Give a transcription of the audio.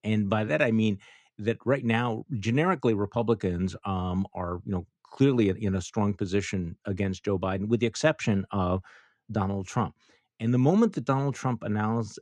And by that I mean that right now, generically Republicans um, are you know clearly in a strong position against Joe Biden with the exception of Donald Trump. And the moment that Donald Trump announce,